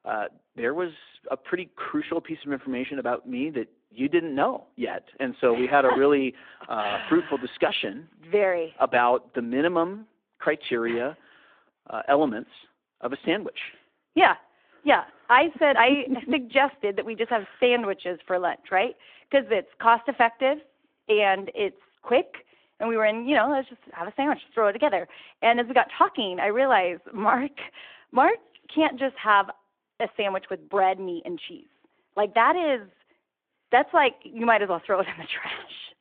there was a pretty crucial piece of information about me that you didn't know yet. And so we had a really uh, fruitful discussion. Very. About the minimum criteria. Uh, elements of a sandwich. Yeah. Yeah. I said, I suggested that we just have sandwiches for lunch, right? Because it's cost effective and it's quick. And we were in, you know, let's just have a sandwich, throw it together. And as we got talking, I realized Mark, Mark can't just have a sandwich with bread, meat, and cheese. Like that is, that's like, you might as well throw it in the trash.